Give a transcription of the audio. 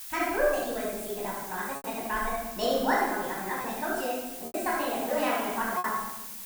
kind of proved that he was deceived about this process and that the process maybe wasn't on the up and up and that coaches and this is something that Willie and I were going to talk about